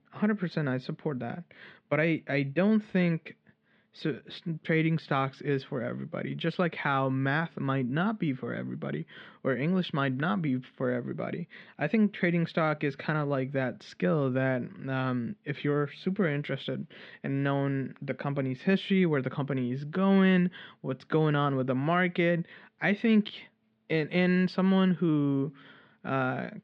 100% i support that but I, I don't think trading stocks is for everybody just like how math might not be for everybody or english might not be for everybody i think trading stock is kind of like that skill that um, if you're super interested in knowing the company's history where the company is going what's going on with the market i think and and someone who uh,